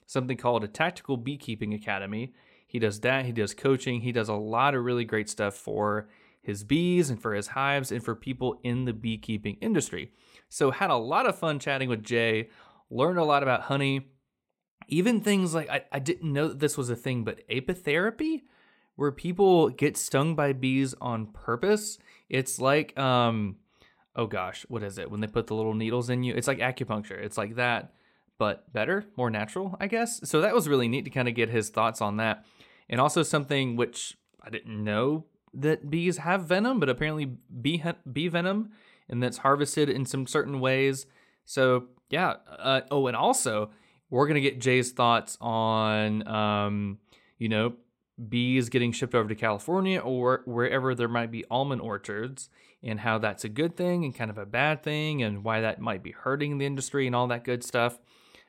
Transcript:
something called a tactical beekeeping academy he does that he does coaching he does a lot of really great stuff for his bees and for his hives and for people in the beekeeping industry so had a lot of fun chatting with jay learned a lot about honey even things like i, I didn't know that this was a thing but apitherapy where people get stung by bees on purpose. It's like, um, oh gosh, what is it? When they put the little needles in you, it's like acupuncture. It's like that, but better, more natural, I guess. So that was really neat to kind of get his thoughts on that. And also, something which I didn't know that bees have venom, but apparently bee, ha- bee venom, and that's harvested in some certain ways. So yeah. Uh, oh, and also, we're gonna get Jay's thoughts on, um, you know, Bees getting shipped over to California or wherever there might be almond orchards, and how that's a good thing and kind of a bad thing, and why that might be hurting the industry, and all that good stuff,